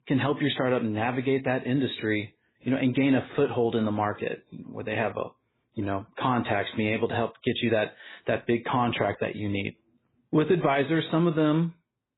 can help your startup navigate that industry you know and gain a foothold in the market where they have a you know contacts being able to help get you that that big contract that you need with advisors some of them